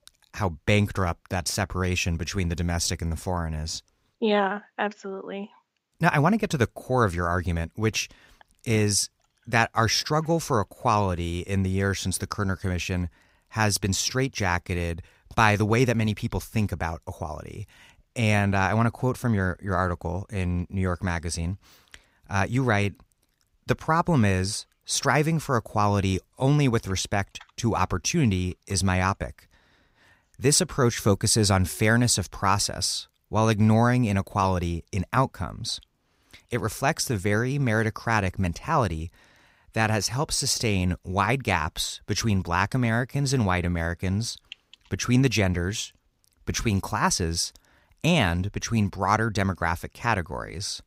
how bankrupt that separation between the domestic and the foreign is. Yeah, absolutely. Now I want to get to the core of your argument, which is that our struggle for equality in the years since the Kerner Commission has been straitjacketed by the way that many people think about equality. And uh, I want to quote from your, your article in New York Magazine. Uh, you write The problem is striving for equality only with respect to opportunity is myopic. This approach focuses on fairness of process while ignoring inequality in outcomes. It reflects the very meritocratic mentality that has helped sustain wide gaps between Black Americans and white Americans, between the genders, between classes. And between broader demographic categories.